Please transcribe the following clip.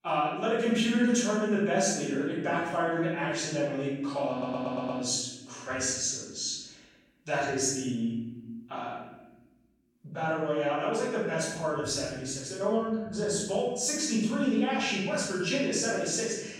let a computer determine the best leader. It backfired and accidentally caused crises. That is the. Uh, battle royale that was like the best part of 76 It no longer exists vault 63 in the ash heap west virginia 76